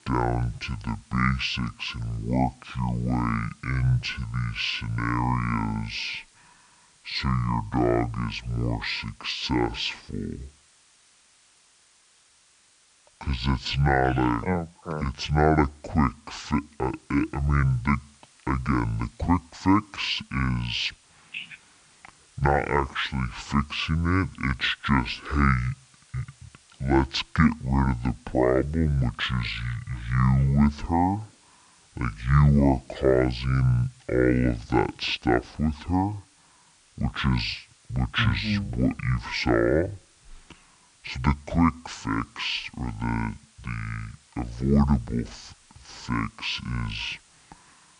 down to the basics and work your way into these scenarios so your dog is more successful. Cuz it's not a okay. it's not a quick fi- I, I mean the again the quick fix is not actually fixing it, it's just, hey, let's get rid of the problem, which is you with her, like you are causing all of that stuff with her, which is which mm-hmm. is what you saw, so the quick fix or the the avoidable f- fix is